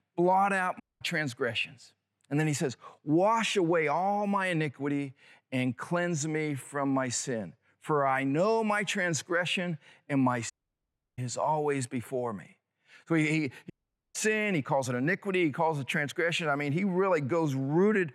blot out transgressions. And then he says, wash away all my iniquity and cleanse me from my sin. For I know my transgression and my is always before me. So he, he, he it sin, he calls it iniquity, he calls it transgression. I mean, he really goes rooted